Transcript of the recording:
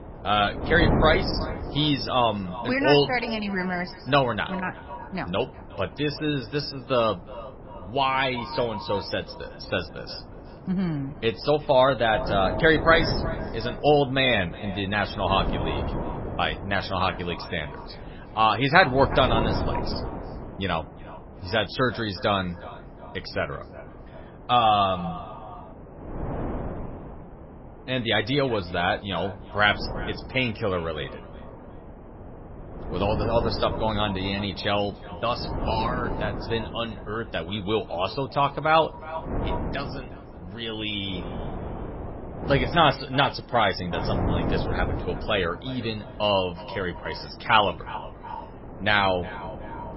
uh Carrie Price, he's um an We're not old... starting any rumors. No, we're not. We're not no nope but this is this is the why so and so says this mm-hmm. It's so far that uh Kerry Price is an old man in the National Hockey League by National Hockey League standards. Uh he's had work done on his legs, you know, he's had surgeries done, etc. Um And the idea was that, you know, perhaps it's painkiller related. With all the other stuff going on to the NHL thus far, that's been unearthed that we will also talk about. It doesn't really like it's not not surprising that something like this would happen to a player even of Carey Price's caliber. Now,